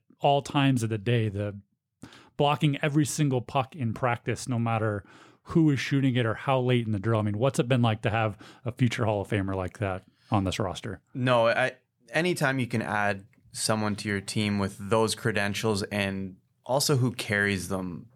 all times of the day, the blocking every single puck in practice, no matter who is shooting it or how late in the drill. I mean, what's it been like to have a future Hall of Famer like that on this roster? No, I, anytime you can add. Someone to your team with those credentials and also who carries them